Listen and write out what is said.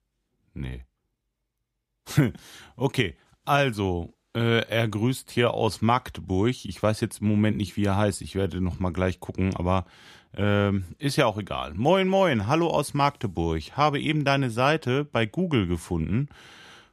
nee. okay, also äh, er grüßt hier aus Magdeburg. Ich weiß jetzt im Moment nicht, wie er heißt. Ich werde noch mal gleich gucken, aber äh, ist ja auch egal. Moin, moin, hallo aus Magdeburg. Habe eben deine Seite bei Google gefunden,